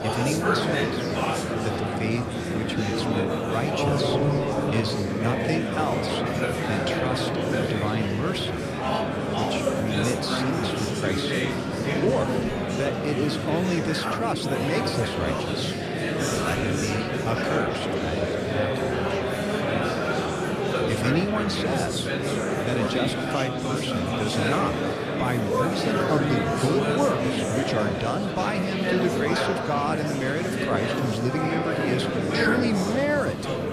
If anyone says that the faith which makes men righteous is nothing else than trust in the divine mercy which remits sins for Christ's sake or that it is only this trust that makes us righteous, let him be accursed, that is, anathema, eternally condemned. If anyone says that a justified person does not, by reason of the good works which are done by him through the grace of God and the merit of Christ, whose living member he is, truly merit